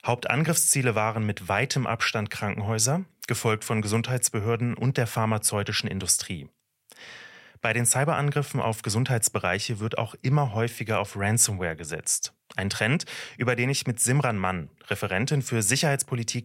Hauptangriffsziele waren mit weitem Abstand Krankenhäuser, gefolgt von Gesundheitsbehörden und der pharmazeutischen Industrie. Bei den Cyberangriffen auf Gesundheitsbereiche wird auch immer häufiger auf Ransomware gesetzt. Ein Trend, über den ich mit Simran Mann, Referentin für